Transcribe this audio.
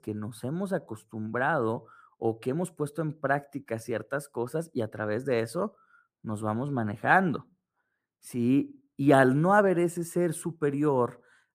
que nos hemos acostumbrado o que hemos puesto en práctica ciertas cosas y a través de eso nos vamos manejando sí y al no haber ese ser superior,